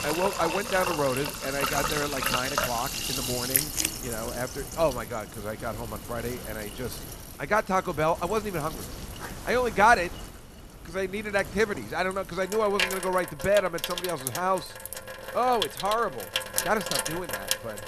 I, wo- I went down to Rhoda's and I got there at like nine o'clock in the morning, you know, after, oh my God, because I got home on Friday and I just, I got Taco Bell. I wasn't even hungry. I only got it because I needed activities. I don't know, because I knew I wasn't going to go right to bed. I'm at somebody else's house. Oh, it's horrible. Gotta stop doing that. But